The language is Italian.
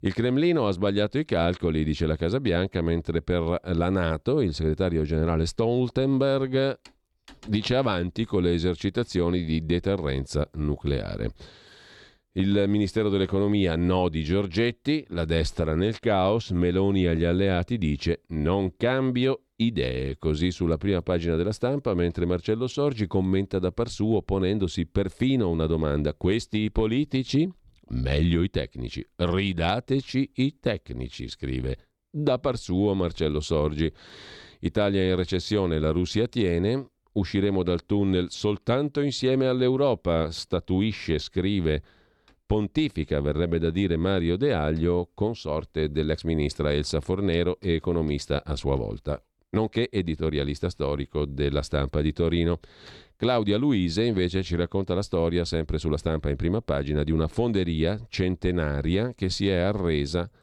Il Cremlino ha sbagliato i calcoli, dice la Casa Bianca, mentre per la Nato il segretario generale Stoltenberg dice avanti con le esercitazioni di deterrenza nucleare. Il Ministero dell'Economia, Nodi Giorgetti, la destra nel caos, Meloni agli alleati dice non cambio. Idee così sulla prima pagina della stampa mentre Marcello Sorgi commenta da par suo ponendosi perfino una domanda. Questi i politici? Meglio i tecnici. Ridateci i tecnici, scrive. Da par suo Marcello Sorgi. Italia in recessione, la Russia tiene. Usciremo dal tunnel soltanto insieme all'Europa, statuisce, scrive. Pontifica verrebbe da dire Mario De Aglio, consorte dell'ex ministra Elsa Fornero e economista a sua volta. Nonché editorialista storico della stampa di Torino. Claudia Luise invece ci racconta la storia, sempre sulla stampa in prima pagina, di una fonderia centenaria che si è arresa